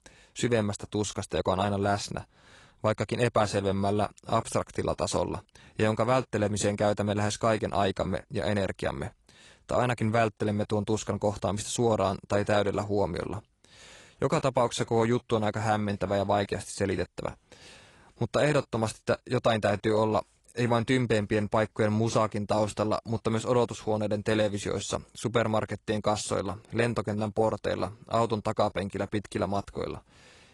syvemmästä tuskasta, joka on aina läsnä, vaikkakin epäselvemmällä abstraktilla tasolla, ja jonka välttelemiseen käytämme lähes kaiken aikamme ja energiamme, tai ainakin välttelemme tuon tuskan kohtaamista suoraan tai täydellä huomiolla. Joka tapauksessa koko juttu on aika hämmentävä ja vaikeasti selitettävä. Mutta ehdottomasti, että jotain täytyy olla, ei vain tympeimpien paikkojen musaakin taustalla, mutta myös odotushuoneiden televisioissa, supermarkettien kassoilla, lentokentän porteilla, auton takapenkillä pitkillä matkoilla.